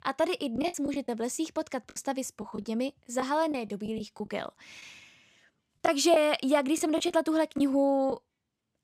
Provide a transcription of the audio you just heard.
a tady i dnes můžete v lesích potkat postavy s pochodněmi zahalené do bílých kukel. Takže já když jsem dočetla tuhle knihu